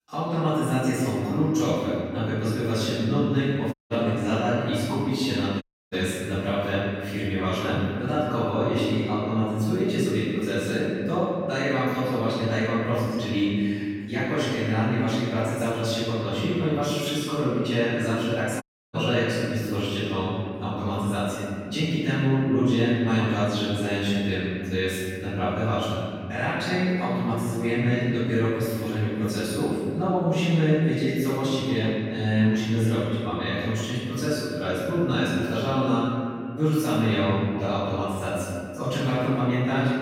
automatyzacje są kluczowe, aby pozbywać się nudnych, powtarzalnych zadań i skupić się na tym, jest naprawdę w firmie ważne. Dodatkowo, jeśli automatyzujecie sobie procesy, to daje wam to, co właśnie daje wam proces, czyli jakość generalnie waszej pracy cały czas się podnosi, ponieważ wszystko robicie zawsze tak samo dobrze, jak sobie stworzycie tą automatyzację. Dzięki temu ludzie mają czas, żeby zająć się tym, co jest naprawdę ważne. Raczej automatyzujemy dopiero po stworzeniu procesów, no bo musimy wiedzieć, co właściwie musimy zrobić. Mamy jakąś część procesu, która jest nudna, jest powtarzalna, wyrzucamy ją do automatyzacji. O czym warto pamiętać? W